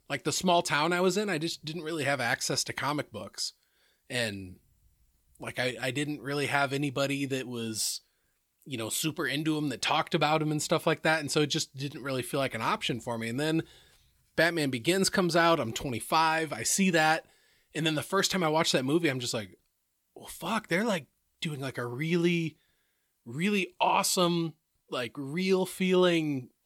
like the small town I was in, I just didn't really have access to comic books. And like I, I didn't really have anybody that was, you know, super into him that talked about him and stuff like that. And so it just didn't really feel like an option for me. And then Batman Begins comes out, I'm 25, I see that. And then the first time I watch that movie, I'm just like, Well fuck, they're like doing like a really, really awesome, like real feeling